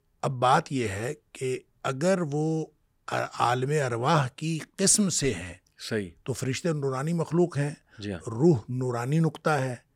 اب بات یہ ہے کہ اگر وہ عالم ارواح کی قسم سے ہیں صحیح تو فرشت نورانی مخلوق ہیں جی. روح نورانی نقطہ ہے